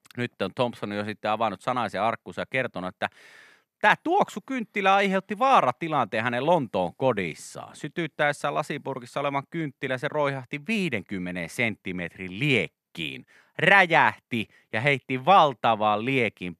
nyt on Thompson jo sitten avannut sanaisen arkkuja ja kertonut, että tämä tuoksukynttilä aiheutti vaaratilanteen hänen Lontoon kodissaan. Sytyyttäessä lasipurkissa olevan kynttilä se roihahti 50 senttimetrin liekkiin räjähti ja heitti valtavaan liekin.